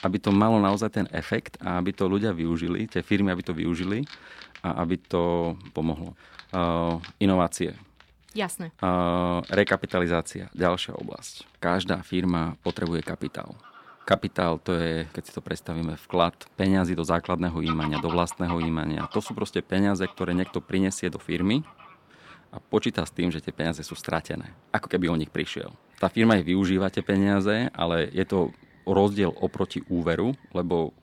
aby to malo naozaj ten efekt a aby to ľudia využili, tie firmy, aby to využili a aby to pomohlo. Uh, inovácie. Jasné. Uh, rekapitalizácia. Ďalšia oblasť. Každá firma potrebuje kapitál. Kapitál to je, keď si to predstavíme, vklad, peniazy do základného imania, do vlastného imania. To sú proste peniaze, ktoré niekto prinesie do firmy a počíta s tým, že tie peniaze sú stratené. Ako keby o nich prišiel. Tá firma aj využíva tie peniaze, ale je to rozdiel oproti úveru, lebo